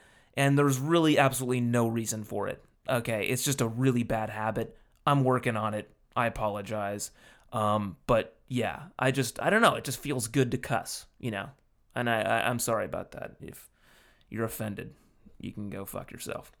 and there's really absolutely no reason for it. Okay? It's just a really bad habit. I'm working on it. I apologize. Um, but yeah, I just I don't know. It just feels good to cuss, you know. And I, I, I'm sorry about that if you're offended. You can go fuck yourself.